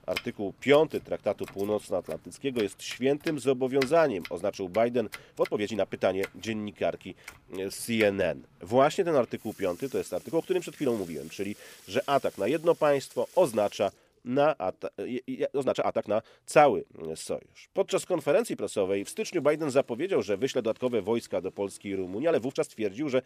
Artykuł 5 Traktatu Północnoatlantyckiego jest świętym zobowiązaniem, oznaczył Biden w odpowiedzi na pytanie dziennikarki CNN. Właśnie ten artykuł 5 to jest artykuł, o którym przed chwilą mówiłem, czyli, że atak na jedno państwo oznacza na atak, oznacza atak na cały sojusz. Podczas konferencji prasowej w styczniu Biden zapowiedział, że wyśle dodatkowe wojska do Polski i Rumunii, ale wówczas twierdził, że